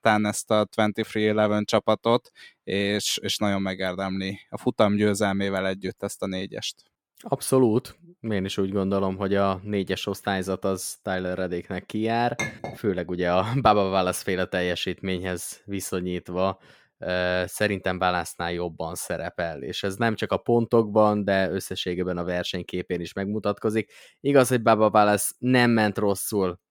ezt a 23-11 csapatot, és, és nagyon megérdemli a futam győzelmével együtt ezt a négyest. Abszolút. Én is úgy gondolom, hogy a négyes osztályzat az Tyler Redéknek kijár, főleg ugye a Baba Válasz teljesítményhez viszonyítva szerintem Bálásznál jobban szerepel, és ez nem csak a pontokban, de összességében a versenyképén is megmutatkozik. Igaz, hogy Bába Balász nem ment rosszul